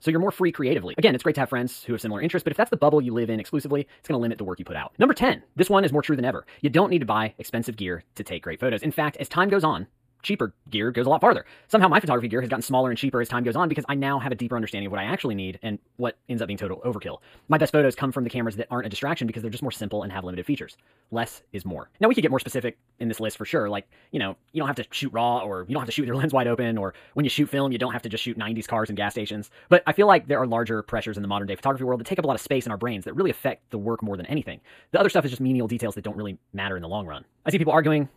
So, you're more free creatively. Again, it's great to have friends who have similar interests, but if that's the bubble you live in exclusively, it's gonna limit the work you put out. Number 10, this one is more true than ever. You don't need to buy expensive gear to take great photos. In fact, as time goes on, cheaper gear goes a lot farther. Somehow, my photography gear has gotten smaller and cheaper as time goes on because I now have a deeper understanding of what I actually need and what ends up being total overkill. My best photos come from the cameras that aren't a distraction because they're just more simple and have limited features. Less is more. Now, we could get more specific in this list for sure, like, you know. You don't have to shoot raw, or you don't have to shoot with your lens wide open, or when you shoot film, you don't have to just shoot 90s cars and gas stations. But I feel like there are larger pressures in the modern day photography world that take up a lot of space in our brains that really affect the work more than anything. The other stuff is just menial details that don't really matter in the long run. I see people arguing